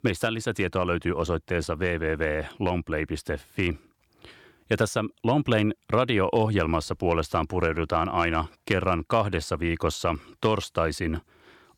Meistä lisätietoa löytyy osoitteessa www.longplay.fi. Ja tässä Longplayn radio-ohjelmassa puolestaan pureudutaan aina kerran kahdessa viikossa torstaisin